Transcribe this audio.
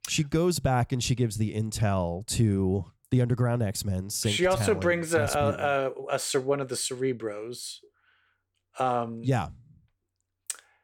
She goes back and she gives the intel to the underground X Men. She also Tally, brings a, a, a, a, a one of the Cerebros, um, yeah.